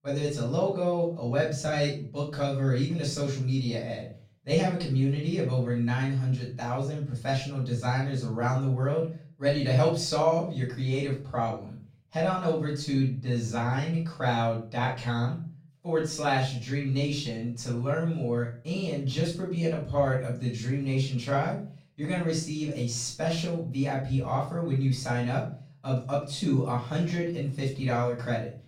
Whether it's a logo, a website, book cover, or even a social media ad, they have a community of over 900,000 professional designers around the world ready to help solve your creative problem. Head on over to designcrowd.com. Forward slash Dream Nation to learn more. And just for being a part of the Dream Nation tribe, you're going to receive a special VIP offer when you sign up of up to $150 credit.